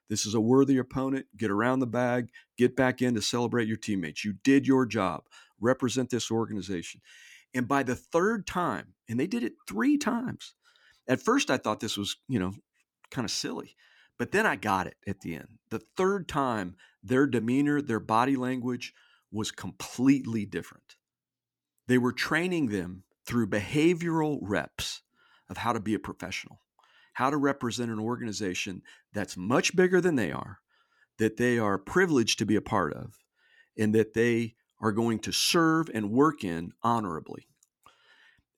This is a worthy opponent. Get around the bag, get back in to celebrate your teammates. You did your job. Represent this organization. And by the third time, and they did it 3 times. At first I thought this was, you know, kind of silly. But then I got it at the end. The third time their demeanor, their body language was completely different. They were training them through behavioral reps of how to be a professional. How to represent an organization that's much bigger than they are, that they are privileged to be a part of, and that they are going to serve and work in honorably.